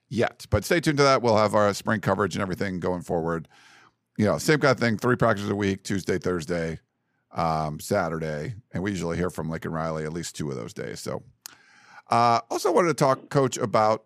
yet. But stay tuned to that. We'll have our spring coverage and everything going forward. You know, same kind of thing three practices a week, Tuesday, Thursday. Um, Saturday, and we usually hear from Lincoln Riley, at least two of those days. So, uh, also wanted to talk coach about